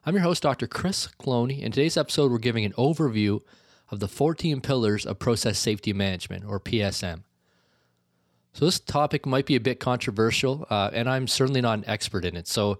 I'm your host Dr. Chris Cloney and today's episode we're giving an overview of the 14 pillars of process safety management or PSM. So this topic might be a bit controversial uh, and I'm certainly not an expert in it so